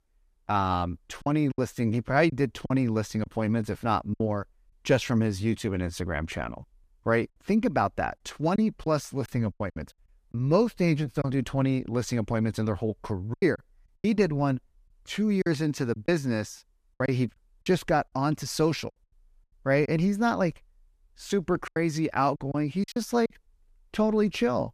um, twenty listing. He probably did twenty listing appointments, if not more, just from his YouTube and Instagram channel. Right? Think about that twenty plus listing appointments. Most agents don't do 20 listing appointments in their whole career. He did one two years into the business, right? He just got onto social, right? And he's not like super crazy, outgoing. He's just like totally chill,